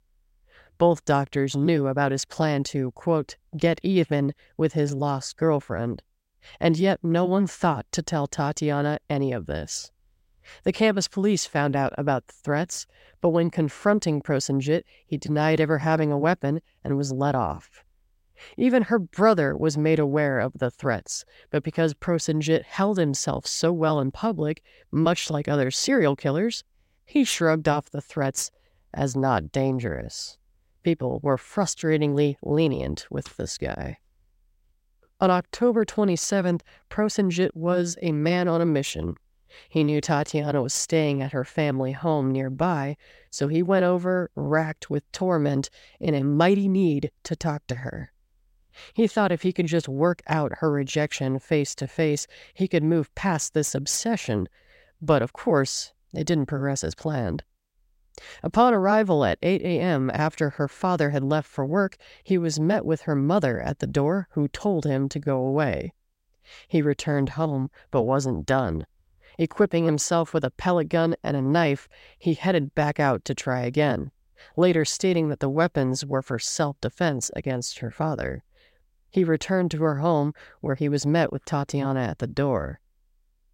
both doctors knew about his plan to quote get even with his lost girlfriend and yet no one thought to tell tatiana any of this the campus police found out about the threats but when confronting prosenjit he denied ever having a weapon and was let off even her brother was made aware of the threats, but because Prosenjit held himself so well in public, much like other serial killers, he shrugged off the threats as not dangerous. People were frustratingly lenient with this guy. On October 27th, Prosenjit was a man on a mission. He knew Tatiana was staying at her family home nearby, so he went over, racked with torment, in a mighty need to talk to her. He thought if he could just work out her rejection face to face, he could move past this obsession. But of course, it didn't progress as planned. Upon arrival at 8 a.m. after her father had left for work, he was met with her mother at the door, who told him to go away. He returned home, but wasn't done. Equipping himself with a pellet gun and a knife, he headed back out to try again, later stating that the weapons were for self defense against her father. He returned to her home where he was met with Tatiana at the door.